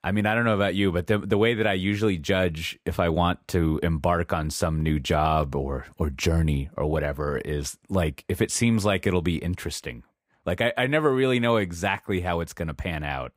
I mean I don't know about you but the the way that I usually judge if I want to embark on some new job or or journey or whatever is like if it seems like it'll be interesting. Like I, I never really know exactly how it's going to pan out